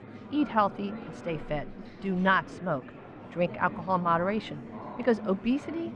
eat healthy and stay fit. Do not smoke. Drink alcohol in moderation, because obesity,